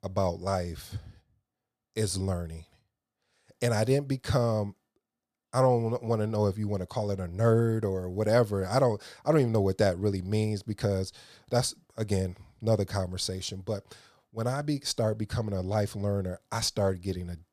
about life is learning. And i didn't become i don't want to know if you want to call it a nerd or whatever. I don't I don't even know what that really means because that's again another conversation but when i be, start becoming a life learner i start getting